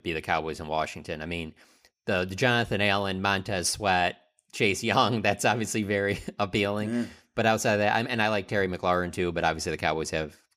be the Cowboys in Washington. I mean, the the Jonathan Allen, Montez Sweat, Chase Young. That's obviously very appealing. Mm-hmm. But outside of that, I'm, and I like Terry McLaurin too. But obviously, the Cowboys have